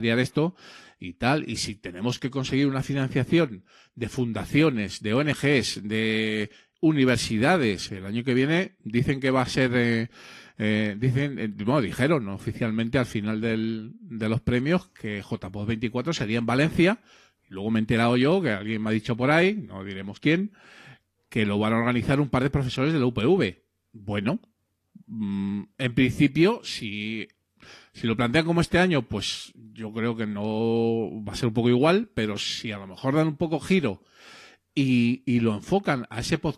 esto y tal. Y si tenemos que conseguir una financiación de fundaciones, de ONGs, de universidades, el año que viene dicen que va a ser... Eh, eh, dicen, bueno, Dijeron oficialmente al final del, de los premios que JPOD 24 sería en Valencia. Luego me he enterado yo que alguien me ha dicho por ahí, no diremos quién, que lo van a organizar un par de profesores de la UPV. Bueno, en principio, si, si lo plantean como este año, pues yo creo que no va a ser un poco igual, pero si a lo mejor dan un poco giro y, y lo enfocan a ese